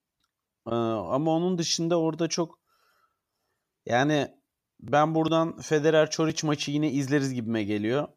Ee, ama onun dışında orada çok yani ben buradan Federer-Choric maçı yine izleriz gibime geliyor.